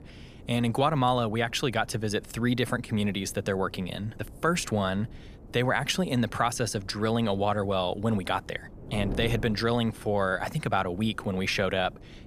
And in Guatemala, we actually got to visit three different communities that they're working in. The first one, they were actually in the process of drilling a water well when we got there. And they had been drilling for, I think, about a week when we showed up